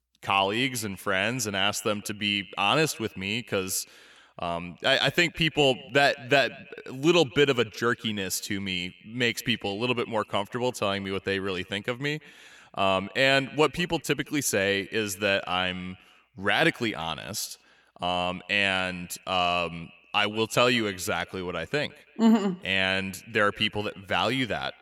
colleagues and friends and ask them to be honest with me, because um, I, I think people that that little bit of a jerkiness to me makes people a little bit more comfortable telling me what they really think of me. Um, and what people typically say is that I'm radically honest um and um i will tell you exactly what i think mm-hmm. and there are people that value that